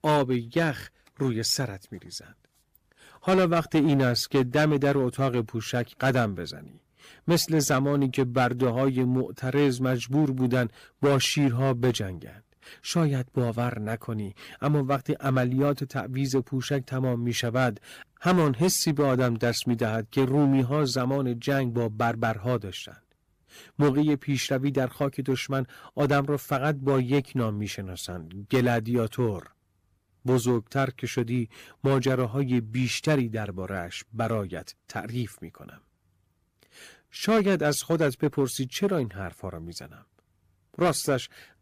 آب یخ روی سرت می ریزند. حالا وقت این است که دم در و اتاق پوشک قدم بزنی مثل زمانی که برده های معترض مجبور بودند با شیرها بجنگند. شاید باور نکنی اما وقتی عملیات تعویز پوشک تمام می شود همان حسی به آدم درس می دهد که رومی ها زمان جنگ با بربرها داشتند موقع پیشروی در خاک دشمن آدم را فقط با یک نام می شناسند گلادیاتور بزرگتر که شدی ماجراهای بیشتری درباره برایت تعریف می کنم شاید از خودت بپرسی چرا این حرفها را میزنم. راستش